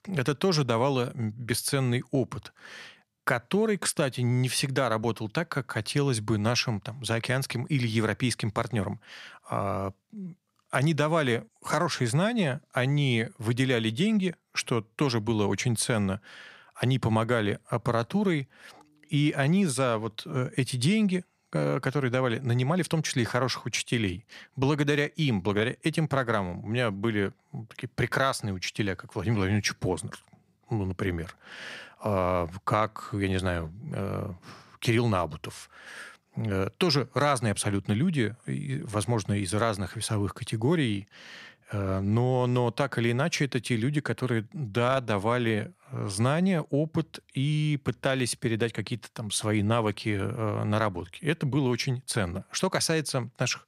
Это тоже давало бесценный опыт который, кстати, не всегда работал так, как хотелось бы нашим там, заокеанским или европейским партнерам. Они давали хорошие знания, они выделяли деньги, что тоже было очень ценно. Они помогали аппаратурой, и они за вот эти деньги которые давали, нанимали в том числе и хороших учителей. Благодаря им, благодаря этим программам у меня были такие прекрасные учителя, как Владимир Владимирович Познер, ну, например, как, я не знаю, Кирилл Набутов. Тоже разные абсолютно люди, возможно, из разных весовых категорий, но, но так или иначе это те люди, которые, да, давали знания, опыт и пытались передать какие-то там свои навыки, наработки. Это было очень ценно. Что касается наших